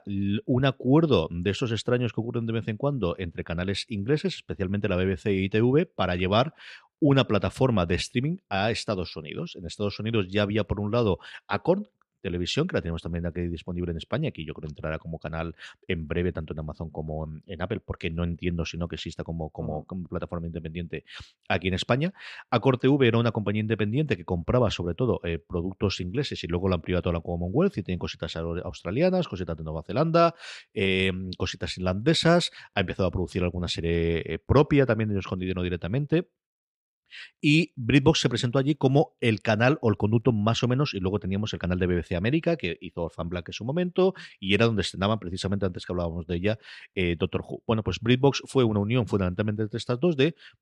l- un acuerdo de esos extraños que ocurren de vez en cuando entre canales ingleses, especialmente la BBC y ITV, para llevar una plataforma de streaming a Estados Unidos. En Estados Unidos ya había, por un lado, Accord televisión que la tenemos también aquí disponible en España que yo creo entrará como canal en breve tanto en Amazon como en Apple porque no entiendo si no que exista como, como, como plataforma independiente aquí en España a Corte V era una compañía independiente que compraba sobre todo eh, productos ingleses y luego la amplió a toda la Commonwealth y tiene cositas australianas, cositas de Nueva Zelanda eh, cositas irlandesas. ha empezado a producir alguna serie propia también de los escondieron directamente y Britbox se presentó allí como el canal o el conducto más o menos y luego teníamos el canal de BBC América que hizo Orphan Black en su momento y era donde estrenaban precisamente antes que hablábamos de ella eh, Doctor Who. bueno pues Britbox fue una unión fundamentalmente entre estas dos de